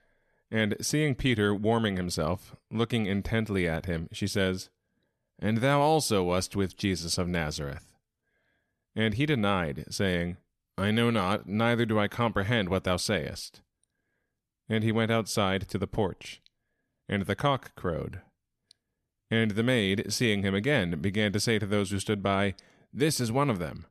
and seeing Peter warming himself, looking intently at him, she says, And thou also wast with Jesus of Nazareth. And he denied, saying, I know not, neither do I comprehend what thou sayest. And he went outside to the porch. And the cock crowed. And the maid, seeing him again, began to say to those who stood by, This is one of them.